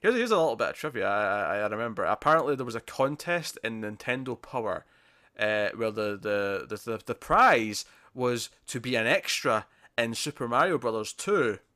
here's, here's a little bit of trivia. I, I I remember. Apparently, there was a contest in Nintendo Power, uh, where the the, the, the the prize was to be an extra in Super Mario Brothers Two,